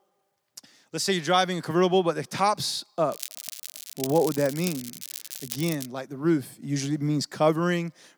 let's say you're driving a convertible but the tops up well what would that mean again like the roof usually it means covering